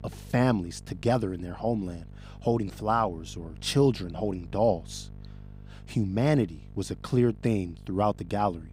of families together in their homeland, holding flowers or children holding dolls. Humanity was a clear theme throughout the gallery,